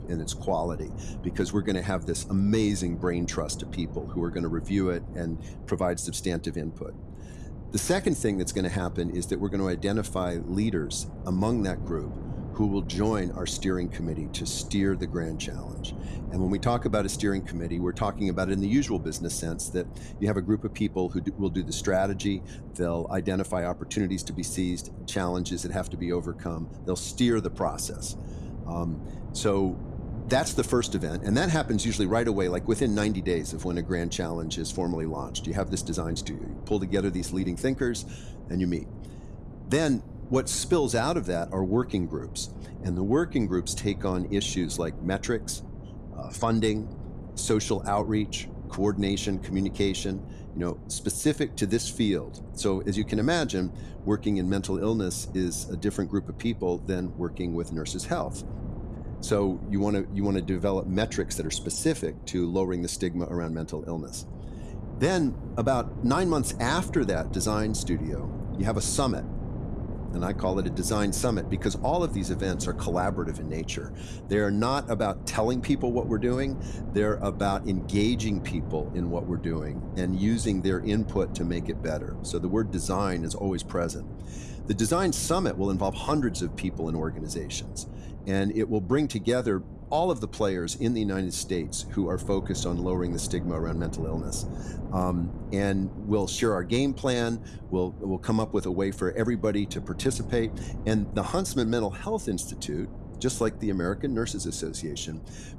in its quality because we're going to have this amazing brain trust of people who are going to review it and provide substantive input the second thing that's going to happen is that we're going to identify leaders among that group who will join our steering committee to steer the grand challenge and when we talk about a steering committee we're talking about it in the usual business sense that you have a group of people who do, will do the strategy they'll identify opportunities to be seized challenges that have to be overcome they'll steer the process um, so that's the first event and that happens usually right away like within 90 days of when a grand challenge is formally launched you have this design studio you pull together these leading thinkers and you meet then what spills out of that are working groups and the working groups take on issues like metrics uh, funding social outreach coordination communication you know specific to this field so as you can imagine working in mental illness is a different group of people than working with nurses health so you want to you want to develop metrics that are specific to lowering the stigma around mental illness then about 9 months after that design studio you have a summit and I call it a design summit because all of these events are collaborative in nature. They're not about telling people what we're doing, they're about engaging people in what we're doing and using their input to make it better. So the word design is always present. The design summit will involve hundreds of people and organizations, and it will bring together all of the players in the United States who are focused on lowering the stigma around mental illness. Um, and we'll share our game plan. We'll, we'll come up with a way for everybody to participate. And the Huntsman Mental Health Institute, just like the American Nurses Association,